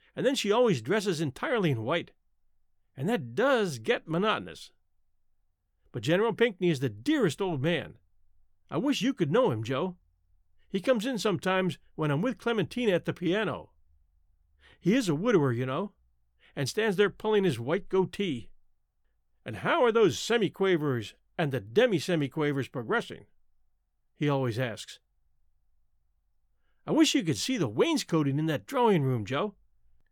and then she always dresses entirely in white, and that does get monotonous. But General Pinckney is the dearest old man. I wish you could know him, Joe. He comes in sometimes when I'm with Clementina at the piano. He is a widower, you know, and stands there pulling his white goatee. And how are those semiquavers and the demi quavers progressing? He always asks. I wish you could see the wainscoting in that drawing room, Joe,